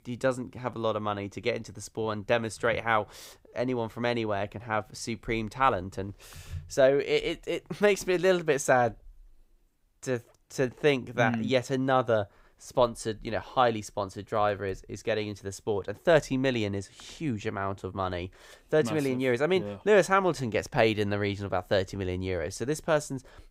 he doesn't have a lot of money to get into the sport and demonstrate how. Anyone from anywhere can have supreme talent, and so it, it, it makes me a little bit sad to to think that mm. yet another sponsored, you know, highly sponsored driver is, is getting into the sport. And thirty million is a huge amount of money. Thirty Massive. million euros. I mean, yeah. Lewis Hamilton gets paid in the region about thirty million euros. So this person's,